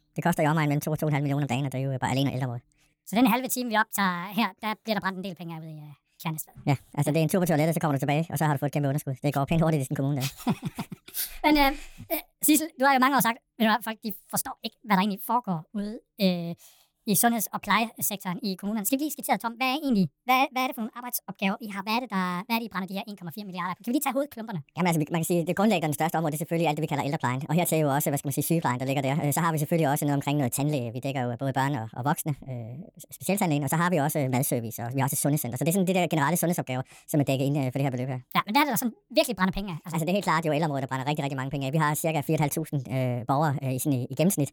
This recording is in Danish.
Det koster jo omvejen mellem 2 og 2,5 millioner om dagen at drive bare alene og ældreområdet. Så den halve time, vi optager her, der bliver der brændt en del penge af ude i øh Kærnestved. Ja, altså ja. det er en tur på toilettet, så kommer du tilbage, og så har du fået et kæmpe underskud. Det går pænt hurtigt i den kommune, der. Men Sissel, uh, uh, du har jo mange år sagt, at folk de forstår ikke, hvad der egentlig foregår ude uh, i sundheds- og plejesektoren i kommunerne. Skal vi lige skitere, Tom, hvad er egentlig... Hvad er, hvad, er det for nogle arbejdsopgaver, I har? Hvad er det, der, hvad er det, I brænder de her 1,4 milliarder på? Kan vi lige tage hovedklumperne? Jamen altså, man kan sige, det grundlæggende den største område, det er selvfølgelig alt det, vi kalder ældreplejen. Og her til jo også, hvad skal man sige, sygeplejen, der ligger der. Så har vi selvfølgelig også noget omkring noget tandlæge. Vi dækker jo både børn og, og, voksne, øh, specieltandlægen. Og så har vi også madservice, og vi har også et sundhedscenter. Så det er sådan det der generelle sundhedsopgaver, som er dækket ind for det her beløb her. Ja, men hvad er det, der sådan Virkelig brænder penge af? Altså, altså det er helt klart, at det er jo elområdet, der brænder rigtig, rigtig mange penge af. Vi har cirka 4.500 øh, borgere øh, i, i, i gennemsnit